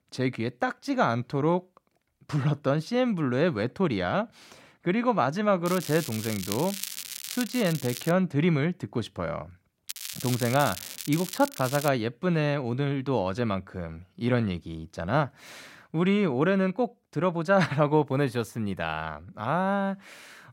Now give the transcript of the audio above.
제 귀에 딱지가 않도록 불렀던 CN 블루의 외톨이야. 그리고 마지막으로 제 동생도 수지엔 백현 드림을 듣고 싶어요. 동생아, 이곡첫 가사가 예쁘네, 오늘도 어제만큼. 이런 얘기 있잖아. 우리 올해는 꼭 들어보자 라고 보내주셨습니다. 아,